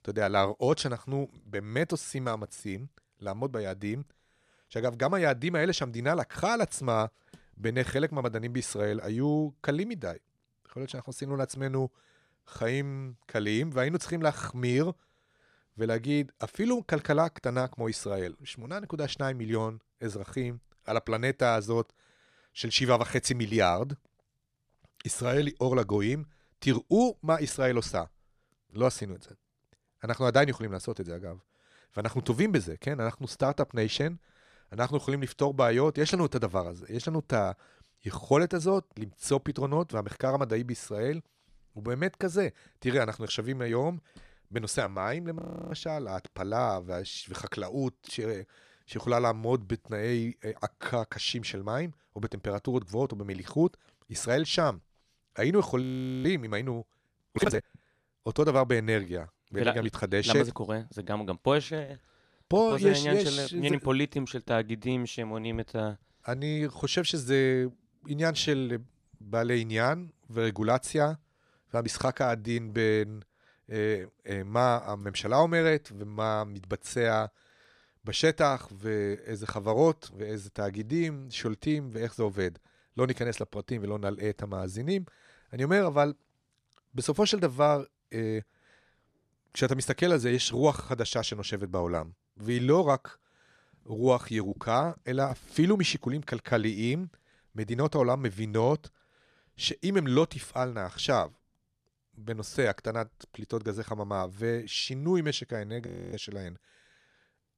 אתה יודע, להראות שאנחנו באמת עושים מאמצים לעמוד ביעדים, שאגב, גם היעדים האלה שהמדינה לקחה על עצמה בעיני חלק מהמדענים בישראל, היו קלים מדי. יכול להיות שאנחנו עשינו לעצמנו חיים קלים, והיינו צריכים להחמיר ולהגיד, אפילו כלכלה קטנה כמו ישראל, 8.2 מיליון אזרחים על הפלנטה הזאת של 7.5 מיליארד, ישראל היא אור לגויים. תראו מה ישראל עושה. לא עשינו את זה. אנחנו עדיין יכולים לעשות את זה, אגב. ואנחנו טובים בזה, כן? אנחנו סטארט-אפ ניישן. אנחנו יכולים לפתור בעיות. יש לנו את הדבר הזה. יש לנו את היכולת הזאת למצוא פתרונות, והמחקר המדעי בישראל הוא באמת כזה. תראה, אנחנו נחשבים היום בנושא המים, למשל, ההתפלה וה... וחקלאות ש... שיכולה לעמוד בתנאי עקה קשים של מים, או בטמפרטורות גבוהות או במליחות. ישראל שם. היינו יכולים, אם היינו... אותו דבר באנרגיה, באנרגיה ולא, מתחדשת. למה זה קורה? זה גם, גם פה יש... פה, פה יש, זה יש, עניין יש, של עניינים זה... פוליטיים של תאגידים שמונעים את ה... אני חושב שזה עניין של בעלי עניין ורגולציה, והמשחק העדין בין אה, אה, מה הממשלה אומרת ומה מתבצע בשטח ואיזה חברות ואיזה תאגידים שולטים ואיך זה עובד. לא ניכנס לפרטים ולא נלאה את המאזינים. אני אומר, אבל... בסופו של דבר, כשאתה מסתכל על זה, יש רוח חדשה שנושבת בעולם, והיא לא רק רוח ירוקה, אלא אפילו משיקולים כלכליים, מדינות העולם מבינות שאם הן לא תפעלנה עכשיו בנושא הקטנת פליטות גזי חממה ושינוי משק האנרגה שלהן,